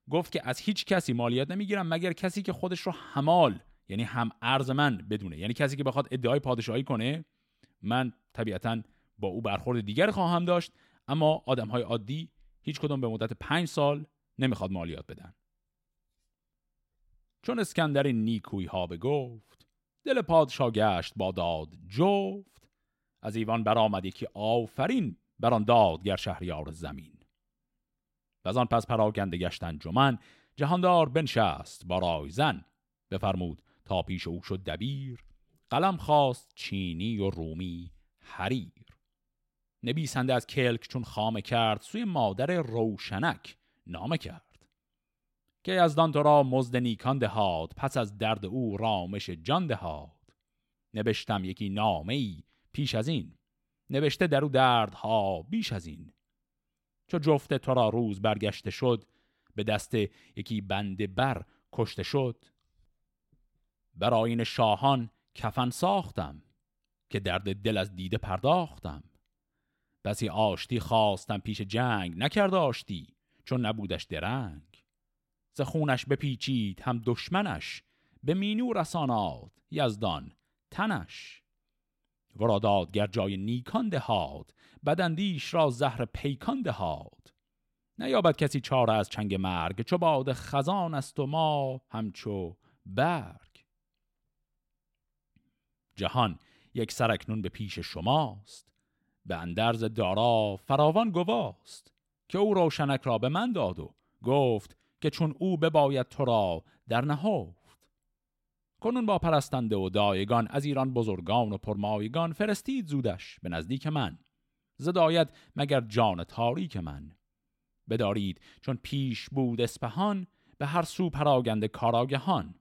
گفت که از هیچ کسی مالیات نمیگیرم مگر کسی که خودش رو حمال یعنی هم عرض من بدونه یعنی کسی که بخواد ادعای پادشاهی کنه من طبیعتا با او برخورد دیگر خواهم داشت اما آدم های عادی هیچ کدوم به مدت پنج سال نمیخواد مالیات بدن چون اسکندر نیکویها به گفت دل پادشاه گشت با داد جفت از ایوان بر که یکی آفرین بر آن دادگر شهریار زمین از آن پس پراکنده گشتن جمن جهاندار بنشست با رایزن بفرمود تا پیش او شد دبیر قلم خواست چینی و رومی حریر نویسنده از کلک چون خامه کرد سوی مادر روشنک نامه کرد که از دانتو را مزد نیکان هاد پس از درد او رامش جان دهاد نبشتم یکی نامه ای پیش از این نوشته در او درد ها بیش از این چه جفته تو را روز برگشته شد به دست یکی بنده بر کشته شد برای این شاهان کفن ساختم که درد دل از دیده پرداختم بسی آشتی خواستم پیش جنگ نکرد آشتی چون نبودش درنگ خونش بپیچید هم دشمنش به مینو رساناد یزدان تنش وراداد گر جای نیکانده هاد بدندیش را زهر پیکانده هاد نیابد کسی چاره از چنگ مرگ چو باد خزان است و ما همچو بر جهان یک سرکنون به پیش شماست به اندرز دارا فراوان گواست که او روشنک را به من داد و گفت که چون او بباید باید تو را در نهفت کنون با پرستنده و دایگان از ایران بزرگان و پرمایگان فرستید زودش به نزدیک من زداید مگر جان تاریک من بدارید چون پیش بود اسپهان به هر سو پراگند کاراگهان